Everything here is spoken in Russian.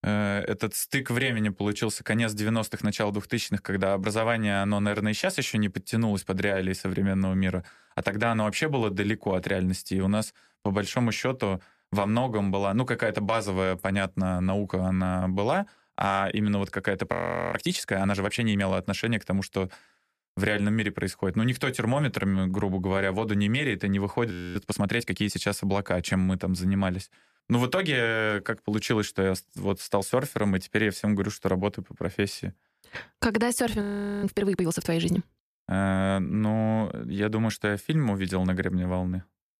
этот стык времени получился конец 90-х, начало 2000-х, когда образование, оно, наверное, и сейчас еще не подтянулось под реалии современного мира, а тогда оно вообще было далеко от реальности, и у нас, по большому счету, во многом была, ну, какая-то базовая, понятно, наука она была, а именно вот какая-то практическая, она же вообще не имела отношения к тому, что в реальном мире происходит. Ну, никто термометрами, грубо говоря, воду не меряет и не выходит посмотреть, какие сейчас облака, чем мы там занимались. Ну, в итоге, как получилось, что я вот стал серфером, и теперь я всем говорю, что работаю по профессии. Когда серфинг впервые появился в твоей жизни? Э, ну, я думаю, что я фильм увидел на гребне волны.